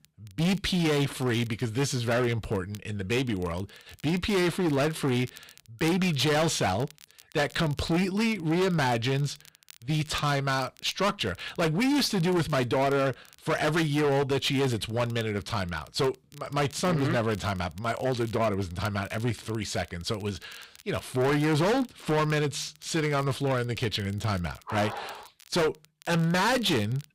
BPA free, because this is very important in the baby world, BPA free, lead free. Baby jail cell that completely reimagines the timeout structure. Like we used to do with my daughter, for every year old that she is, it's one minute of timeout. So my, my son mm-hmm. was never in timeout. My older daughter was in timeout every three seconds. So it was, you know, four years old, four minutes sitting on the floor in the kitchen in timeout, right? So imagine,